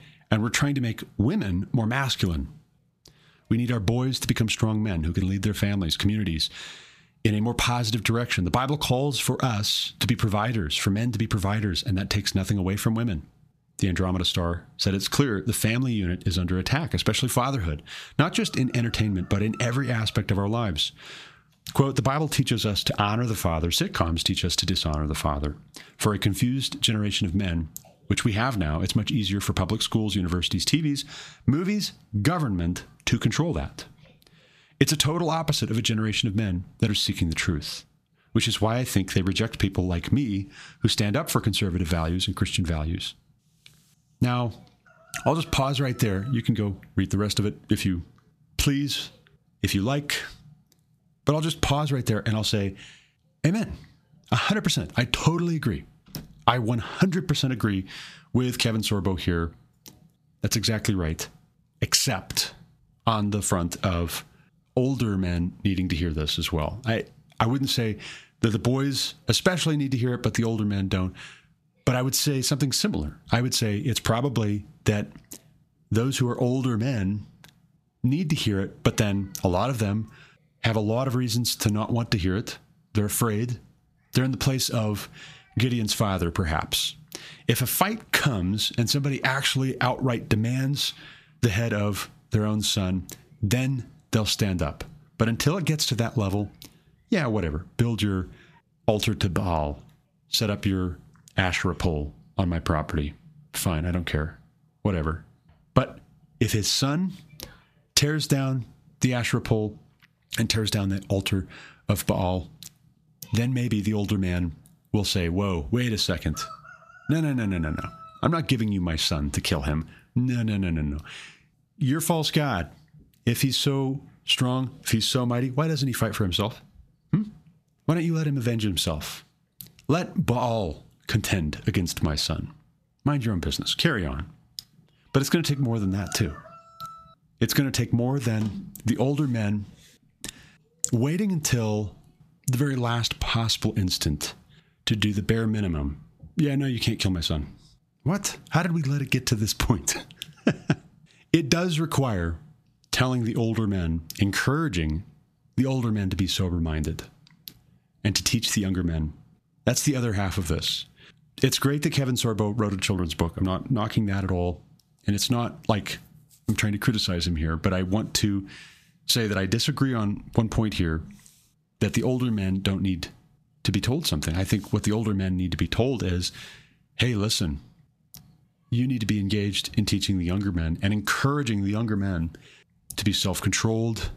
and we're trying to make women more masculine. We need our boys to become strong men who can lead their families, communities in a more positive direction. The Bible calls for us to be providers, for men to be providers, and that takes nothing away from women. The Andromeda star. Said it's clear the family unit is under attack, especially fatherhood, not just in entertainment, but in every aspect of our lives. Quote, the Bible teaches us to honor the father, sitcoms teach us to dishonor the father. For a confused generation of men, which we have now, it's much easier for public schools, universities, TVs, movies, government to control that. It's a total opposite of a generation of men that are seeking the truth, which is why I think they reject people like me who stand up for conservative values and Christian values. Now, I'll just pause right there. You can go read the rest of it if you please, if you like. But I'll just pause right there and I'll say, Amen. 100%. I totally agree. I 100% agree with Kevin Sorbo here. That's exactly right, except on the front of older men needing to hear this as well. I, I wouldn't say that the boys especially need to hear it, but the older men don't. But I would say something similar. I would say it's probably. That those who are older men need to hear it, but then a lot of them have a lot of reasons to not want to hear it. They're afraid. They're in the place of Gideon's father, perhaps. If a fight comes and somebody actually outright demands the head of their own son, then they'll stand up. But until it gets to that level, yeah, whatever. Build your altar to Baal, set up your Asherah pole on my property. Fine, I don't care. Whatever, but if his son tears down the Asherah pole and tears down the altar of Baal, then maybe the older man will say, "Whoa, wait a second! No, no, no, no, no, no! I'm not giving you my son to kill him. No, no, no, no, no! You're a false god. If he's so strong, if he's so mighty, why doesn't he fight for himself? Hmm? Why don't you let him avenge himself? Let Baal contend against my son. Mind your own business. Carry on." But it's going to take more than that, too. It's going to take more than the older men waiting until the very last possible instant to do the bare minimum. Yeah, no, you can't kill my son. What? How did we let it get to this point? it does require telling the older men, encouraging the older men to be sober minded and to teach the younger men. That's the other half of this. It's great that Kevin Sorbo wrote a children's book. I'm not knocking that at all. And it's not like I'm trying to criticize him here, but I want to say that I disagree on one point here that the older men don't need to be told something. I think what the older men need to be told is hey, listen, you need to be engaged in teaching the younger men and encouraging the younger men to be self controlled,